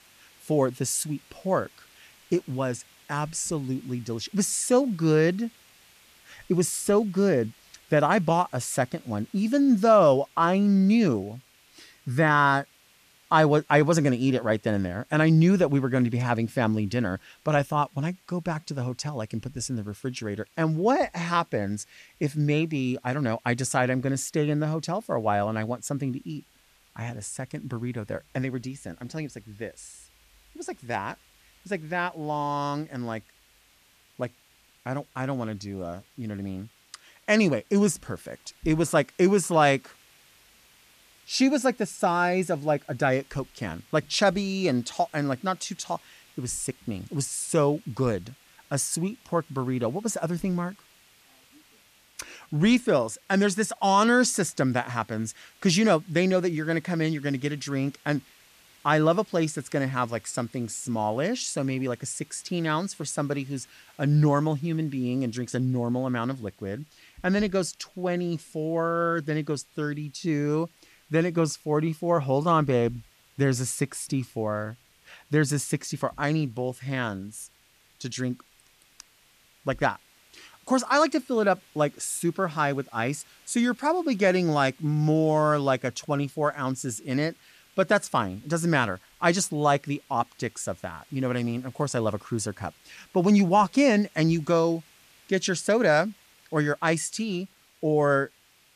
for the sweet pork. It was absolutely delicious. It was so good. It was so good that I bought a second one, even though I knew that. I, was, I wasn't going to eat it right then and there and i knew that we were going to be having family dinner but i thought when i go back to the hotel i can put this in the refrigerator and what happens if maybe i don't know i decide i'm going to stay in the hotel for a while and i want something to eat i had a second burrito there and they were decent i'm telling you it was like this it was like that it was like that long and like like i don't i don't want to do a you know what i mean anyway it was perfect it was like it was like she was like the size of like a diet coke can like chubby and tall and like not too tall it was sickening it was so good a sweet pork burrito what was the other thing mark uh, refills refills and there's this honor system that happens because you know they know that you're going to come in you're going to get a drink and i love a place that's going to have like something smallish so maybe like a 16 ounce for somebody who's a normal human being and drinks a normal amount of liquid and then it goes 24 then it goes 32 then it goes forty-four. Hold on, babe. There's a sixty-four. There's a sixty-four. I need both hands to drink like that. Of course, I like to fill it up like super high with ice. So you're probably getting like more like a twenty-four ounces in it, but that's fine. It doesn't matter. I just like the optics of that. You know what I mean? Of course, I love a cruiser cup. But when you walk in and you go get your soda or your iced tea or